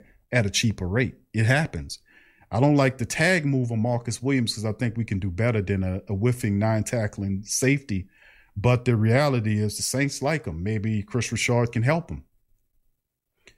at a cheaper rate. It happens. I don't like the tag move of Marcus Williams because I think we can do better than a, a whiffing nine tackling safety. But the reality is the Saints like him. Maybe Chris Richard can help him.